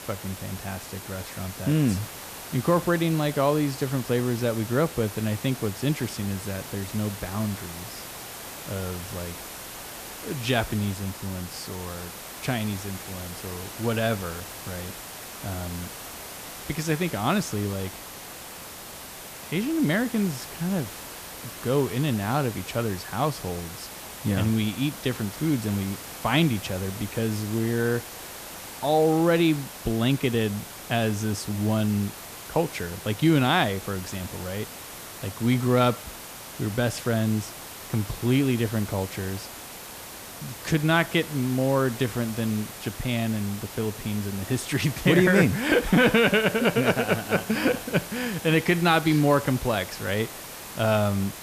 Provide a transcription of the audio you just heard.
fucking fantastic restaurant that's. Mm incorporating like all these different flavors that we grew up with and i think what's interesting is that there's no boundaries of like japanese influence or chinese influence or whatever right um because i think honestly like asian americans kind of go in and out of each other's households yeah. and we eat different foods and we find each other because we're already blanketed as this one culture like you and i for example right like we grew up we were best friends completely different cultures could not get more different than japan and the philippines and the history there. what do you mean nah. and it could not be more complex right um